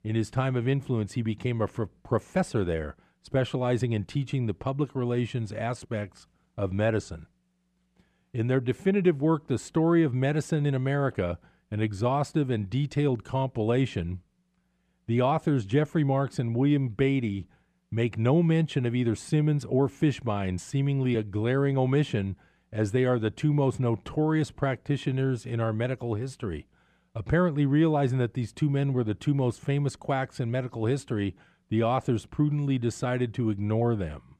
in his time of influence, he became a fr- professor there, specializing in teaching the public relations aspects of medicine. In their definitive work, The Story of Medicine in America, an exhaustive and detailed compilation. The authors Jeffrey Marks and William Beatty make no mention of either Simmons or Fishbine, seemingly a glaring omission, as they are the two most notorious practitioners in our medical history. Apparently, realizing that these two men were the two most famous quacks in medical history, the authors prudently decided to ignore them.